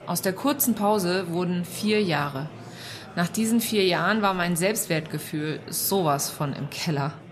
Aus der kurzen Pause wurden vier Jahre. Nach diesen vier Jahren war mein Selbstwertgefühl sowas von im Keller.